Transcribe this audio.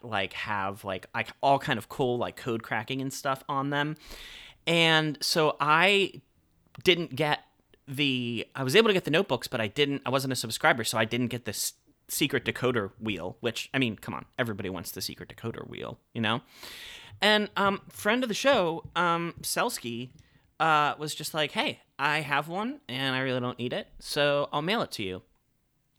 like, have, like, like, all kind of cool, like, code cracking and stuff on them, and so I didn't get the, I was able to get the notebooks, but I didn't, I wasn't a subscriber, so I didn't get this secret decoder wheel, which, I mean, come on, everybody wants the secret decoder wheel, you know, and, um, friend of the show, um, Selsky, uh, was just like, hey, I have one and I really don't need it, so I'll mail it to you.